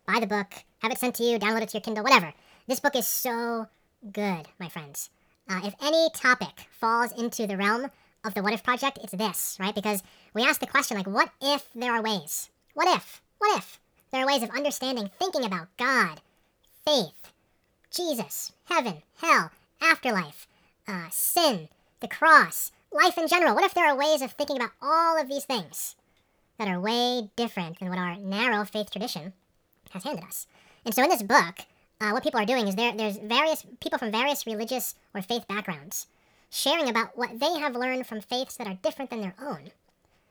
buy the book have it sent to you download it to your kindle whatever this book is so good my friends uh, if any topic falls into the realm of the what if project it's this right because we ask the question like what if there are ways what if what if there are ways of understanding, thinking about God, faith, Jesus, heaven, hell, afterlife, uh, sin, the cross, life in general. What if there are ways of thinking about all of these things that are way different than what our narrow faith tradition has handed us? And so in this book, uh, what people are doing is there, there's various people from various religious or faith backgrounds sharing about what they have learned from faiths that are different than their own,